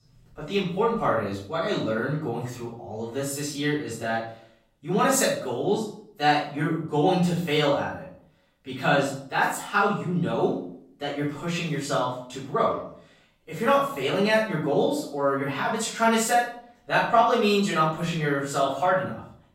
But the important part is what I learned going through all of this this year is that you want to set goals that you're going to fail at it because that's how you know that you're pushing yourself to grow. If you're not failing at your goals or your habits you're trying to set, that probably means you're not pushing yourself hard enough.